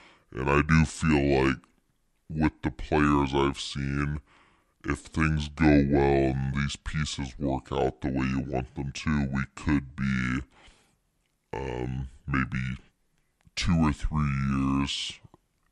and I do feel like with the players I've seen, if things go well and these pieces work out the way you want them to, we could be um, maybe two or three years,